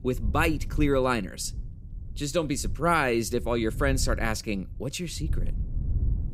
with bite clear aligners just don't be surprised if all your friends start asking what's your secret